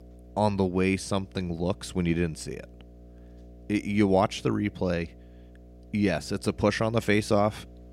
on the way something looks when you didn't see it. You watch the replay. Yes, it's a push on the face off.